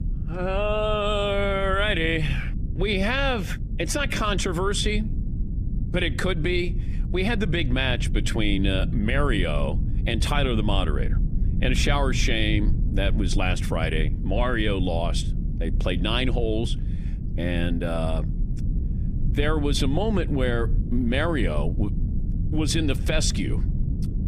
All righty. We have, it's not controversy, but it could be. We had the big match between uh, Mario and Tyler, the moderator. And a shower of shame, that was last Friday. Mario lost. They played nine holes and uh, there was a moment where Mario w- was in the fescue